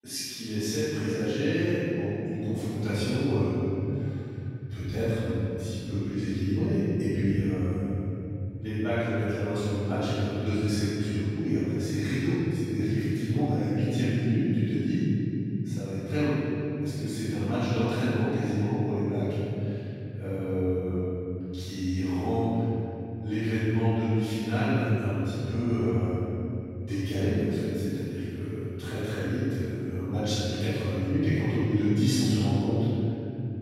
ce qui laissait présager bon, une confrontation euh, peut-être un petit peu plus équilibrée. Et puis... Euh les Blacks remettent la main sur le match, ils marquent deux essais coup sur coup, et après, c'est rideau. C'est-à-dire qu'effectivement, à la huitième minute, tu te dis, ça va être très long, parce que c'est un match d'entraînement quasiment, pour les Blacks, euh, qui rend l'événement demi-finale un petit peu euh, décalé, en fait. C'est-à-dire que très, très vite, un match, ça dure 80 minutes, et quand au bout de 10, on se rend compte